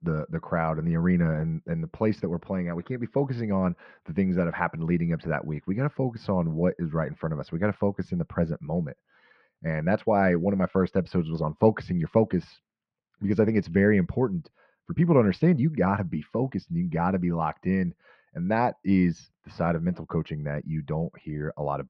the the crowd and the arena and, and the place that we're playing at. We can't be focusing on the things that have happened leading up to that week. We got to focus on what is right in front of us. We got to focus in the present moment. And that's why one of my first episodes was on focusing your focus because I think it's very important for people to understand you got to be focused and you got to be locked in and that is the side of mental coaching that you don't hear a lot